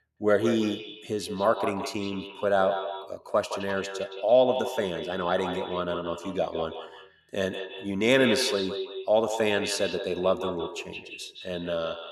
where he, his marketing team, put out uh, questionnaires to all of the fans. I know I didn't get one. I don't know if you got one. And unanimously, all the fans said that they love the rule changes. And